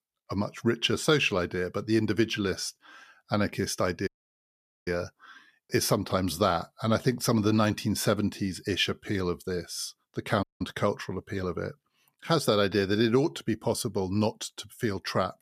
A much richer social idea, but the individualist anarchist idea is sometimes that. And I think some of the 1970s ish appeal of this, the countercultural appeal of it, has that idea that it ought to be possible not to feel